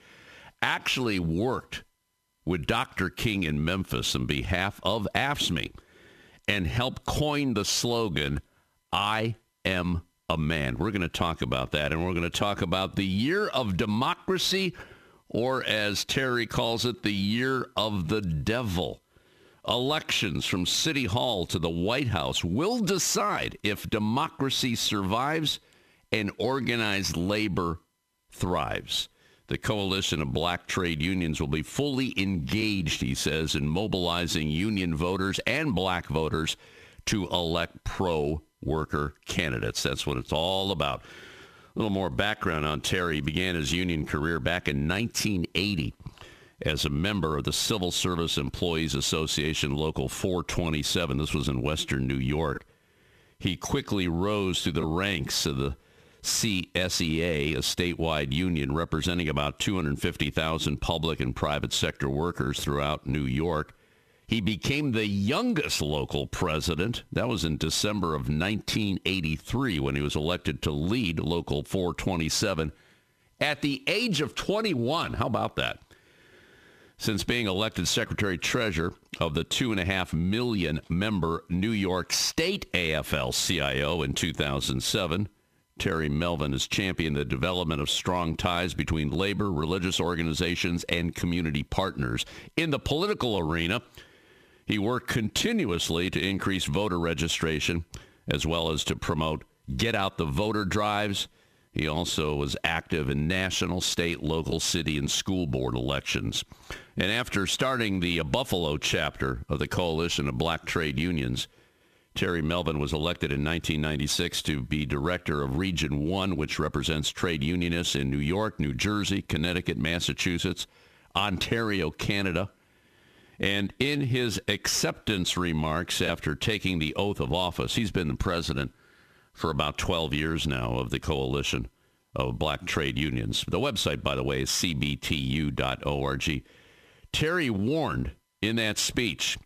actually worked with Dr. King in Memphis on behalf of AFSME and helped coin the slogan, I am a man. We're going to talk about that, and we're going to talk about the year of democracy, or as Terry calls it, the year of the devil. Elections from City Hall to the White House will decide if democracy survives and organized labor thrives. The coalition of black trade unions will be fully engaged, he says, in mobilizing union voters and black voters to elect pro- worker candidates that's what it's all about a little more background on Terry he began his union career back in 1980 as a member of the Civil Service Employees Association Local 427 this was in western New York he quickly rose to the ranks of the CSEA a statewide union representing about 250,000 public and private sector workers throughout New York he became the youngest local president. That was in December of 1983 when he was elected to lead Local 427 at the age of 21. How about that? Since being elected secretary-treasurer of the 2.5 million-member New York State AFL-CIO in 2007, Terry Melvin has championed the development of strong ties between labor, religious organizations, and community partners in the political arena. He worked continuously to increase voter registration as well as to promote get out the voter drives. He also was active in national, state, local, city, and school board elections. And after starting the Buffalo chapter of the Coalition of Black Trade Unions, Terry Melvin was elected in 1996 to be director of Region 1, which represents trade unionists in New York, New Jersey, Connecticut, Massachusetts, Ontario, Canada and in his acceptance remarks after taking the oath of office he's been the president for about 12 years now of the coalition of black trade unions the website by the way is cbtu.org terry warned in that speech